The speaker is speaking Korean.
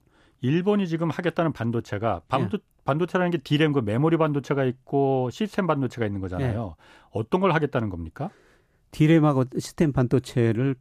일본이 지금 하겠다는 반도체가, 반도, 예. 반도체라는 게디과 그 메모리 반도체가 있고, 시스템 반도체가 있는 거잖아요. 예. 어떤 걸 하겠다는 겁니까? 디레하고 시스템 반도체를